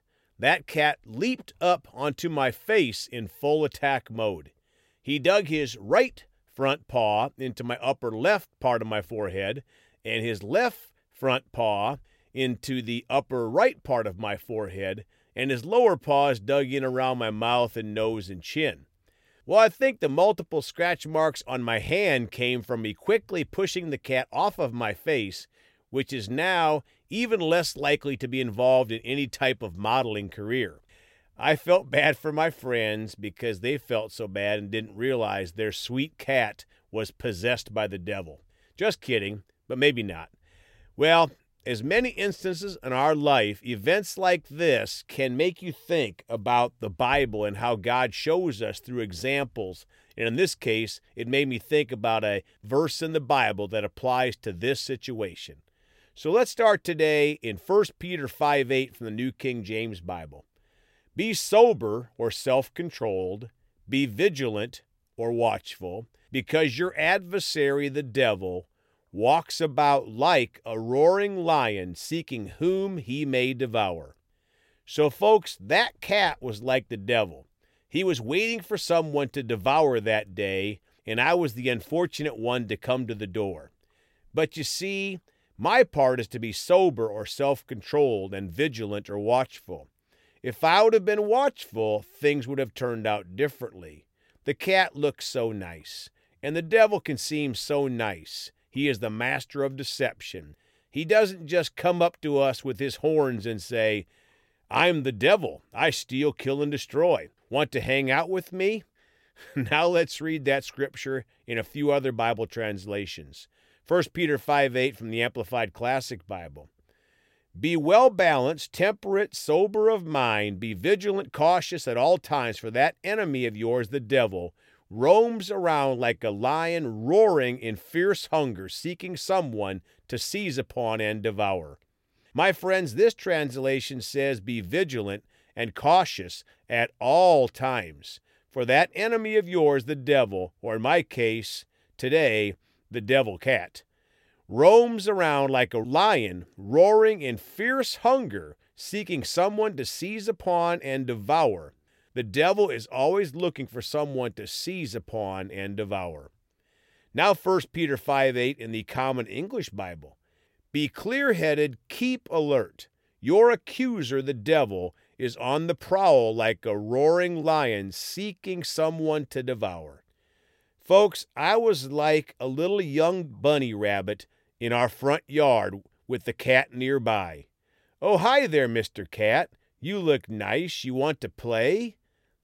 that cat leaped up onto my face in full attack mode. He dug his right front paw into my upper left part of my forehead, and his left front paw into the upper right part of my forehead. And his lower paws dug in around my mouth and nose and chin. Well, I think the multiple scratch marks on my hand came from me quickly pushing the cat off of my face, which is now even less likely to be involved in any type of modeling career. I felt bad for my friends because they felt so bad and didn't realize their sweet cat was possessed by the devil. Just kidding, but maybe not. Well, as many instances in our life events like this can make you think about the bible and how god shows us through examples and in this case it made me think about a verse in the bible that applies to this situation. so let's start today in first peter five eight from the new king james bible be sober or self controlled be vigilant or watchful because your adversary the devil. Walks about like a roaring lion seeking whom he may devour. So, folks, that cat was like the devil. He was waiting for someone to devour that day, and I was the unfortunate one to come to the door. But you see, my part is to be sober or self controlled and vigilant or watchful. If I would have been watchful, things would have turned out differently. The cat looks so nice, and the devil can seem so nice he is the master of deception he doesn't just come up to us with his horns and say i'm the devil i steal kill and destroy want to hang out with me now let's read that scripture in a few other bible translations first peter 5:8 from the amplified classic bible be well balanced temperate sober of mind be vigilant cautious at all times for that enemy of yours the devil Roams around like a lion roaring in fierce hunger, seeking someone to seize upon and devour. My friends, this translation says, Be vigilant and cautious at all times, for that enemy of yours, the devil, or in my case, today, the devil cat, roams around like a lion roaring in fierce hunger, seeking someone to seize upon and devour. The devil is always looking for someone to seize upon and devour. Now 1 Peter 5:8 in the common English Bible, be clear-headed, keep alert. Your accuser the devil is on the prowl like a roaring lion seeking someone to devour. Folks, I was like a little young bunny rabbit in our front yard with the cat nearby. Oh, hi there, Mr. Cat. You look nice. You want to play?